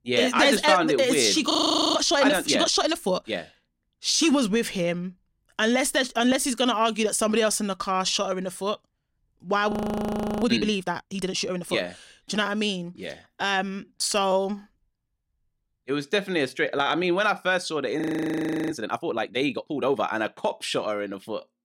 I just found it weird. She got shot. In the, yeah. She got shot in the foot. Yeah, she was with him. Unless unless he's gonna argue that somebody else in the car shot her in the foot, why would we mm. believe that he didn't shoot her in the foot? Yeah. Do you know what I mean? Yeah. Um. So it was definitely a straight. Like I mean, when I first saw the incident, I thought like they got pulled over and a cop shot her in the foot.